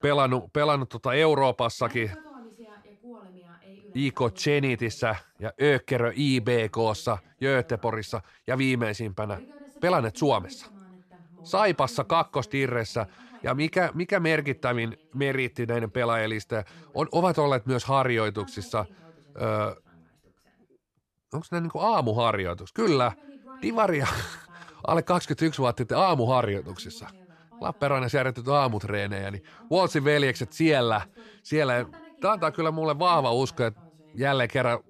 pelannut, pelannut tota Euroopassakin, Iko Zenitissä ja Ökerö IBKssa, Jöteporissa ja viimeisimpänä pelannut Suomessa. Saipassa kakkostirressä ja mikä, mikä merkittävin meritti näiden pelaajalista on, ovat olleet myös harjoituksissa. Onko se niin kuin aamuharjoitus? Kyllä, Divaria alle 21 vuotta aamuharjoituksissa. Lappeenrannassa järjettyt aamutreenejä, niin Walsin veljekset siellä, siellä, tämä kyllä mulle vahva usko, että jälleen kerran